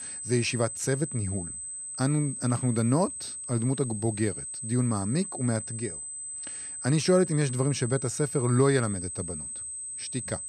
זה ישיבת צוות ניהול. אנו, אנחנו דנות על דמות הבוגרת, דיון מעמיק ומאתגר. אני שואלת אם יש דברים שבית הספר לא ילמד את הבנות. שתיקה.